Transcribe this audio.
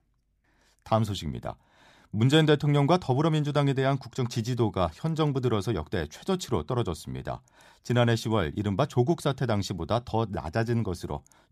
다음 소식입니다. 문재인 대통령과 더불어민주당에 대한 국정 지지도가 현 정부 들어서 역대 최저치로 떨어졌습니다. 지난해 10월 이른바 조국 사태 당시보다 더 낮아진 것으로